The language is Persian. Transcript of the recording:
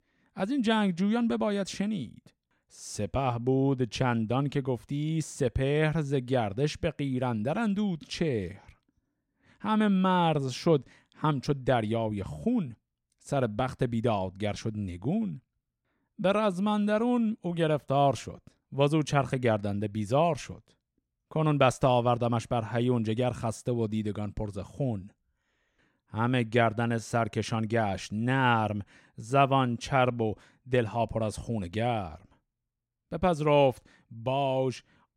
از این جنگجویان بباید شنید سپه بود چندان که گفتی سپهر ز گردش به قیرندر اندود چهر همه مرز شد همچو دریای خون سر بخت بیدادگر شد نگون به رزمندرون او گرفتار شد وزو چرخ گردنده بیزار شد کنون بسته آوردمش بر حیون جگر خسته و دیدگان پرز خون همه گردن سرکشان گشت نرم زبان چرب و دلها پر از خون گرم به باژ رفت باش